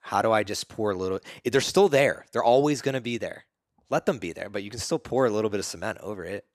how do i just pour a little they're still there they're always going to be there let them be there but you can still pour a little bit of cement over it